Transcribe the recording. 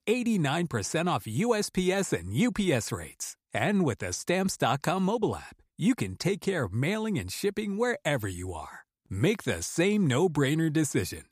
89% off USPS and UPS rates. And with the stamps.com mobile app, you can take care of mailing and shipping wherever you are. Make the same no-brainer decision